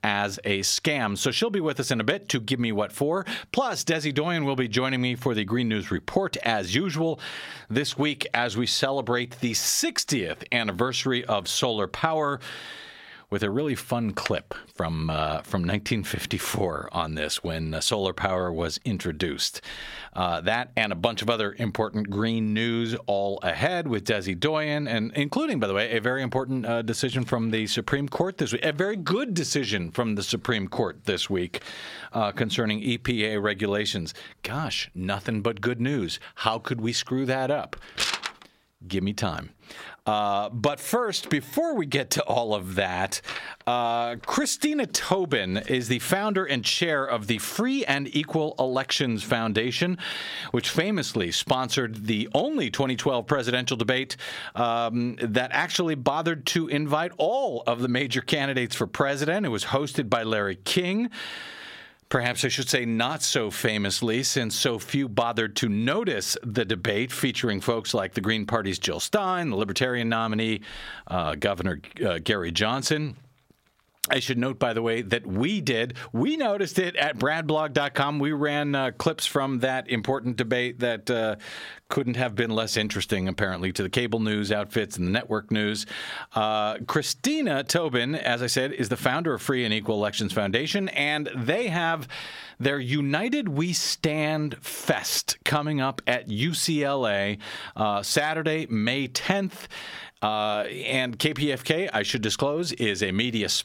as a scam. So she'll be with us in a bit to give me what for. Plus, Desi Doyen will be joining me for the Green News Report, as usual, this week as we celebrate the 60th anniversary of solar power with a really fun clip. From uh, from 1954, on this, when solar power was introduced. Uh, that and a bunch of other important green news all ahead with Desi Doyen, and including, by the way, a very important uh, decision from the Supreme Court this week, a very good decision from the Supreme Court this week uh, concerning EPA regulations. Gosh, nothing but good news. How could we screw that up? Give me time. Uh, but first, before we get to all of that, uh, Christina Tobin is the founder and chair of the Free and Equal Elections Foundation, which famously sponsored the only 2012 presidential debate um, that actually bothered to invite all of the major candidates for president. It was hosted by Larry King. Perhaps I should say, not so famously, since so few bothered to notice the debate featuring folks like the Green Party's Jill Stein, the Libertarian nominee, uh, Governor uh, Gary Johnson. I should note, by the way, that we did. We noticed it at bradblog.com. We ran uh, clips from that important debate that uh, couldn't have been less interesting, apparently, to the cable news outfits and the network news. Uh, Christina Tobin, as I said, is the founder of Free and Equal Elections Foundation, and they have their United We Stand Fest coming up at UCLA uh, Saturday, May 10th. Uh, and KPFK, I should disclose, is a media